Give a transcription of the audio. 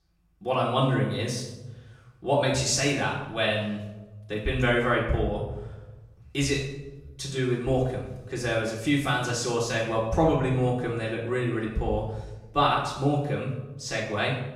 what I'm wondering is what makes you say that when they've been very, very poor. Is it to do with Morecambe? Because there was a few fans I saw saying, well, probably Morecambe, they look really, really poor. But Morecambe, Segway,